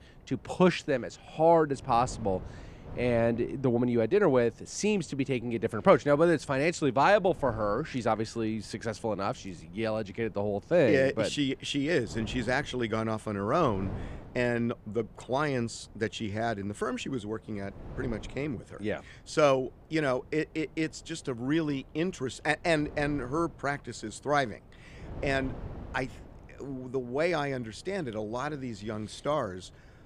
to push them as hard as possible. And the woman you had dinner with seems to be taking a different approach. Now whether it's financially viable for her, she's obviously successful enough. She's Yale educated the whole thing. Yeah, but she she is, and she's actually gone off on her own and the clients that she had in the firm she was working at pretty much came with her yeah so you know it, it, it's just a really interest and, and and her practice is thriving and i the way i understand it a lot of these young stars